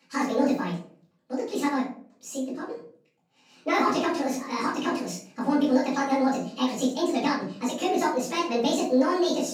has been notified. Will the police have a seed department? Now, horticulturalists. Uh, have warned people not to plant the unwanted extra seeds into their garden as it could result in the spread of invasive non native